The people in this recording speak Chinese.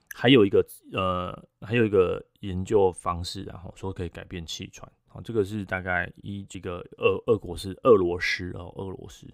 还有一个，呃，还有一个研究方式，然、喔、后说可以改变气喘、喔，这个是大概一几个俄俄国是俄罗斯，喔、俄罗斯